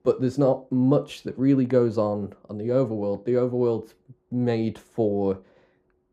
but there's not much that really goes on on the overworld the overworld's made for